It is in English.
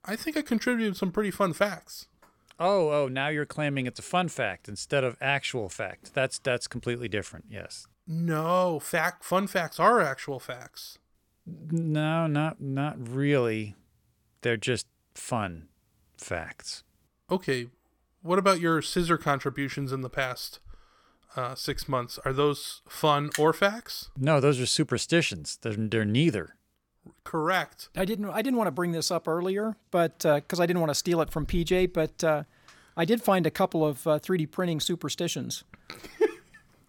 I think I contributed some pretty fun facts. Oh, oh, now you're claiming it's a fun fact instead of actual fact. That's that's completely different. Yes. No, fact fun facts are actual facts. No, not not really. They're just fun facts. Okay, what about your scissor contributions in the past uh, six months? Are those fun or facts? No, those are superstitions. They're, they're neither. Correct. I didn't, I didn't want to bring this up earlier because uh, I didn't want to steal it from PJ, but uh, I did find a couple of uh, 3D printing superstitions.